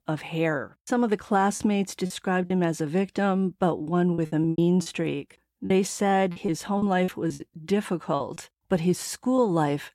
of hair. Some of the classmates described him as a victim, but one with a mean streak. They said his home life was difficult, but his school life